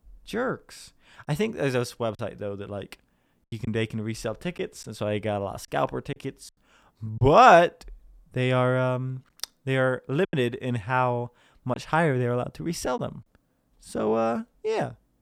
jerks i think there's this website though that like you can they can resell tickets and so i got a lot of scalper tickets but they are um they are limited in how much higher they are allowed to resell them so uh yeah